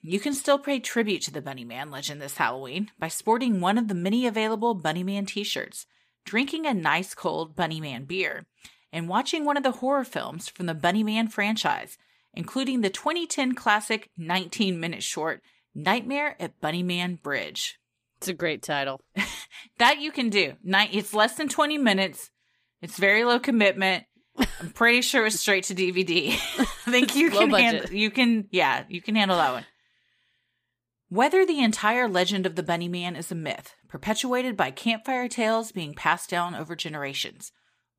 you can still pay tribute to the Bunny Man legend this Halloween by sporting one of the many available Bunny Man t-shirts drinking a nice cold bunny man beer and watching one of the horror films from the bunny man franchise including the 2010 classic 19 minute short nightmare at bunny man bridge it's a great title that you can do night it's less than 20 minutes it's very low commitment i'm pretty sure it's straight to dvd i think it's you can hand- you can yeah you can handle that one whether the entire legend of the bunny man is a myth perpetuated by campfire tales being passed down over generations,